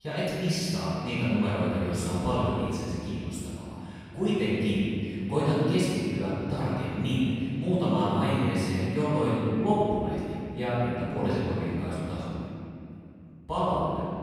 ja et missaa niitä numeroita, joissa on paljon itseäsi kiinnostavaa. Kuitenkin koitan keskittyä tarkemmin muutamaan aiheeseen, jolloin loppulehti jää pintapuolisemman vilkaisun tasolle. Palaute